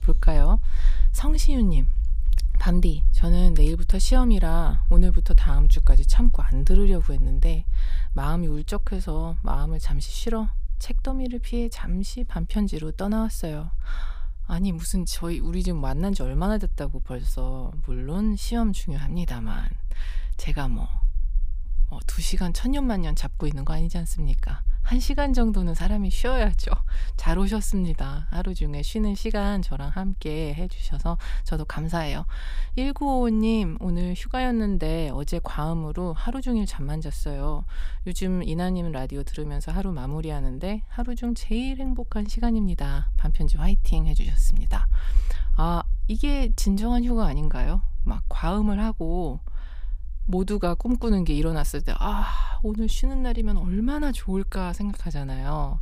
성시유님 밤디 저는 내일부터 시험이라 오늘부터 다음 주까지 참고 안 들으려고 했는데 마음이 울적해서 마음을 잠시 쉬러 책 더미를 피해 잠시 반편지로 떠나왔어요. 아니 무슨 저희 우리 지금 만난 지 얼마나 됐다고 벌써 물론 시험 중요합니다만 제가 뭐두 뭐 시간 천년만년 잡고 있는 거 아니지 않습니까. 한 시간 정도는 사람이 쉬어야죠. 잘 오셨습니다. 하루 중에 쉬는 시간 저랑 함께 해주셔서 저도 감사해요. 1955님, 오늘 휴가였는데 어제 과음으로 하루 종일 잠만 잤어요. 요즘 이나님 라디오 들으면서 하루 마무리 하는데 하루 중 제일 행복한 시간입니다. 반편지 화이팅 해주셨습니다. 아, 이게 진정한 휴가 아닌가요? 막 과음을 하고 모두가 꿈꾸는 게 일어났을 때, 아, 오늘 쉬는 날이면 얼마나 좋을까 생각하잖아요.